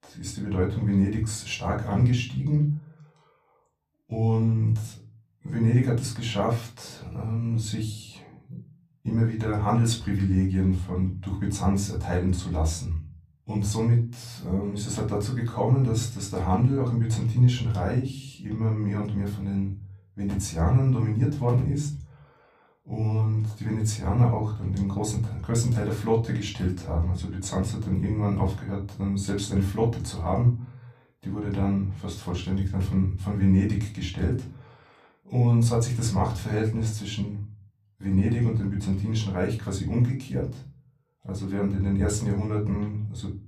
ist die Bedeutung Venedigs stark angestiegen. Und Venedig hat es geschafft, ähm, sich immer wieder Handelsprivilegien von, durch Byzanz erteilen zu lassen. Und somit ähm, ist es halt dazu gekommen, dass, dass, der Handel auch im Byzantinischen Reich immer mehr und mehr von den Venezianern dominiert worden ist. Und die Venezianer auch dann den großen, größten Teil der Flotte gestellt haben. Also Byzanz hat dann irgendwann aufgehört, selbst eine Flotte zu haben. Die wurde dann fast vollständig dann von, von Venedig gestellt. Und so hat sich das Machtverhältnis zwischen Venedig und dem Byzantinischen Reich quasi umgekehrt. Also während in den ersten Jahrhunderten, also